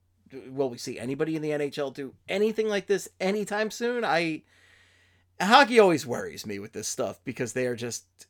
will we see anybody in the NHL do anything like this anytime soon I hockey always worries me with this stuff because they are just